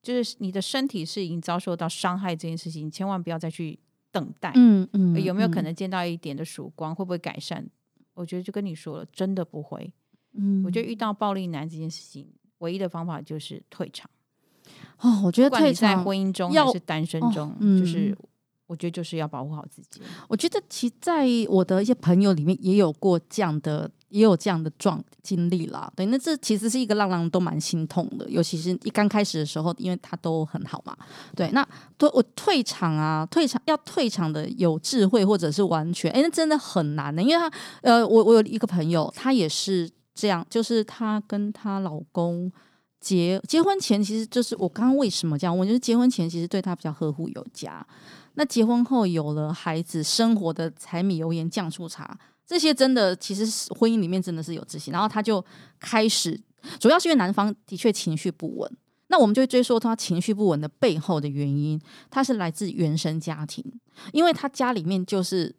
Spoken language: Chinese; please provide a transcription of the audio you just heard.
是你的身体是已经遭受到伤害这件事情，你千万不要再去等待，嗯嗯，有没有可能见到一点的曙光？嗯、会不会改善、嗯？我觉得就跟你说了，真的不会。嗯，我觉得遇到暴力男这件事情，唯一的方法就是退场。哦，我觉得退场，在婚姻中还是单身中，哦嗯、就是。我觉得就是要保护好自己。我觉得其實在我的一些朋友里面也有过这样的，也有这样的状经历了。对，那这其实是一个让人都蛮心痛的，尤其是一刚开始的时候，因为他都很好嘛。对，那对我退场啊，退场要退场的有智慧或者是完全，哎、欸，那真的很难的、欸。因为他呃，我我有一个朋友，他也是这样，就是她跟她老公结结婚前，其实就是我刚为什么这样问，就是结婚前其实对她比较呵护有加。那结婚后有了孩子，生活的柴米油盐酱醋茶，这些真的，其实婚姻里面真的是有自信。然后他就开始，主要是因为男方的确情绪不稳。那我们就会追说他情绪不稳的背后的原因，他是来自原生家庭，因为他家里面就是